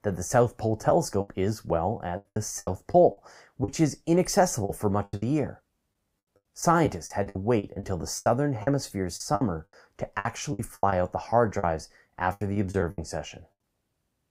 that the South Pole telescope is, well, at the South Pole, which is inaccessible for much of the year. Scientists had to wait until the southern hemisphere's summer to actually fly out the hard drives after the observing session.